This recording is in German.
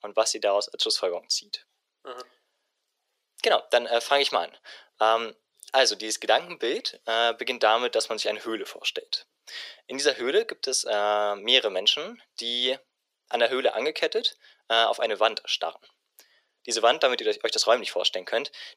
und was ihr daraus als Schlussfolgerung zieht. Aha. Genau, dann äh, fange ich mal an. Ähm, also, dieses Gedankenbild äh, beginnt damit, dass man sich eine Höhle vorstellt. In dieser Höhle gibt es äh, mehrere Menschen, die an der Höhle angekettet äh, auf eine Wand starren. Diese Wand, damit ihr euch das räumlich vorstellen könnt,